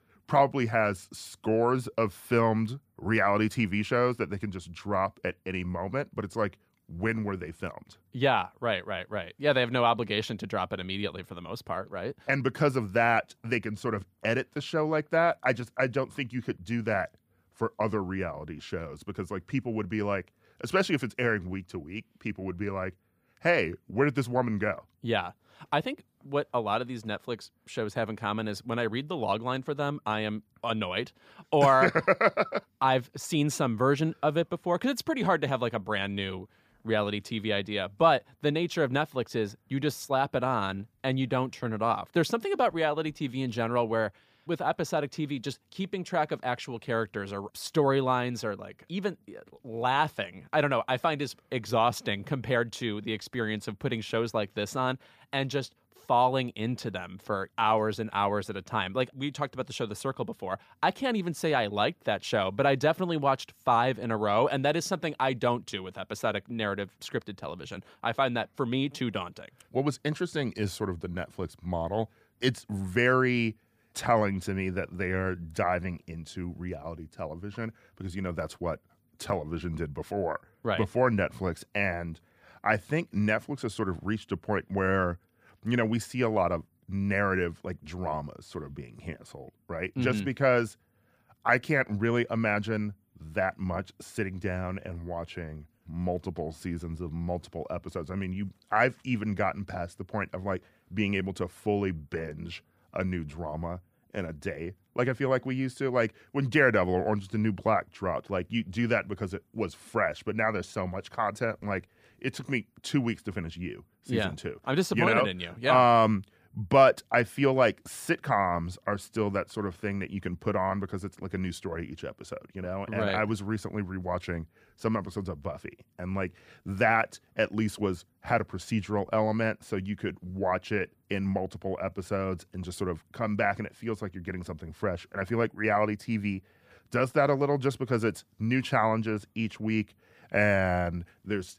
probably has scores of filmed reality TV shows that they can just drop at any moment but it's like when were they filmed Yeah right right right yeah they have no obligation to drop it immediately for the most part right And because of that they can sort of edit the show like that I just I don't think you could do that for other reality shows because like people would be like especially if it's airing week to week people would be like hey where did this woman go Yeah I think what a lot of these Netflix shows have in common is when I read the log line for them, I am annoyed, or I've seen some version of it before. Because it's pretty hard to have like a brand new reality TV idea. But the nature of Netflix is you just slap it on and you don't turn it off. There's something about reality TV in general where with episodic TV, just keeping track of actual characters or storylines or like even laughing, I don't know, I find is exhausting compared to the experience of putting shows like this on and just falling into them for hours and hours at a time. Like we talked about the show The Circle before. I can't even say I liked that show, but I definitely watched five in a row. And that is something I don't do with episodic narrative scripted television. I find that for me too daunting. What was interesting is sort of the Netflix model, it's very. Telling to me that they are diving into reality television, because you know that's what television did before right before Netflix, and I think Netflix has sort of reached a point where you know we see a lot of narrative like dramas sort of being canceled, right? Mm-hmm. Just because I can't really imagine that much sitting down and watching multiple seasons of multiple episodes. I mean you I've even gotten past the point of like being able to fully binge a new drama in a day like i feel like we used to like when daredevil or just the new black dropped like you do that because it was fresh but now there's so much content like it took me 2 weeks to finish you season yeah. 2 i'm disappointed you know? in you yeah um but i feel like sitcoms are still that sort of thing that you can put on because it's like a new story each episode you know and right. i was recently rewatching some episodes of buffy and like that at least was had a procedural element so you could watch it in multiple episodes and just sort of come back and it feels like you're getting something fresh and i feel like reality tv does that a little just because it's new challenges each week and there's